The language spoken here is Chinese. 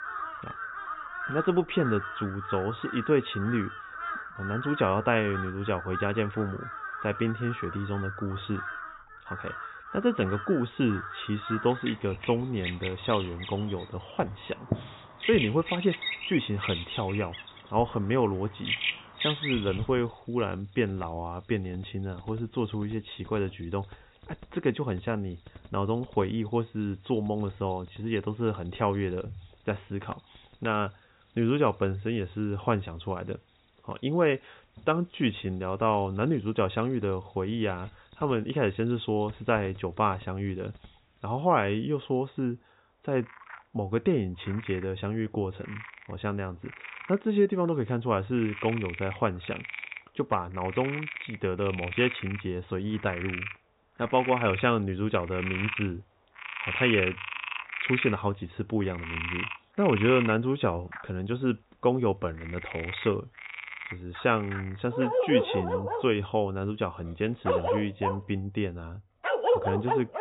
啊！那这部片的主轴是一对情侣、啊、男主角要带女主角回家见父母，在冰天雪地中的故事。OK，那这整个故事其实都是一个中年的校园工友的幻想，所以你会发现剧情很跳跃，然后很没有逻辑，像是人会忽然变老啊，变年轻啊，或是做出一些奇怪的举动。这个就很像你脑中回忆或是做梦的时候，其实也都是很跳跃的在思考。那女主角本身也是幻想出来的，好，因为当剧情聊到男女主角相遇的回忆啊，他们一开始先是说是在酒吧相遇的，然后后来又说是在某个电影情节的相遇过程，好像那样子，那这些地方都可以看出来是工友在幻想，就把脑中记得的某些情节随意带入。那包括还有像女主角的名字，好，她也出现了好几次不一样的名字。那我觉得男主角可能就是工友本人的投射，就是像像是剧情最后男主角很坚持想去一间冰店啊，我可能就是